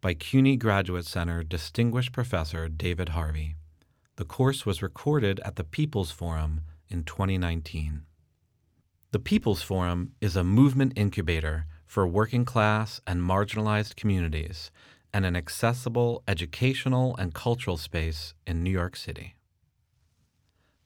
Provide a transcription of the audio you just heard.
by CUNY Graduate Center Distinguished Professor David Harvey. The course was recorded at the People's Forum in 2019. The People's Forum is a movement incubator for working class and marginalized communities and an accessible educational and cultural space in New York City.